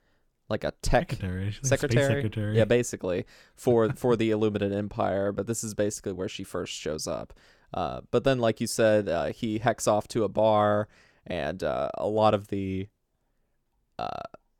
like a tech secretary, like secretary. secretary. yeah basically for for the illuminated Empire but this is basically where she first shows up uh, but then like you said uh, he hecks off to a bar and uh, a lot of the uh,